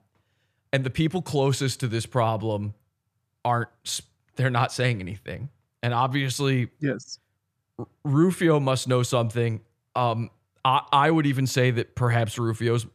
and the people closest to this problem aren't they're not saying anything and obviously yes Rufio must know something um i would even say that perhaps rufio's